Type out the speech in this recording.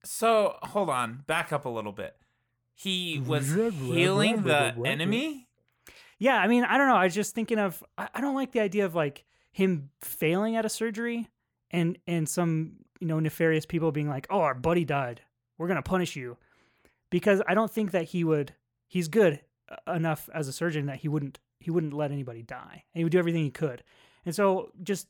So hold on, back up a little bit. He was red healing red the, the enemy. Yeah, I mean, I don't know. I was just thinking of. I don't like the idea of like him failing at a surgery, and and some you know nefarious people being like, "Oh, our buddy died. We're gonna punish you," because I don't think that he would. He's good enough as a surgeon that he wouldn't. He wouldn't let anybody die. And He would do everything he could. And so just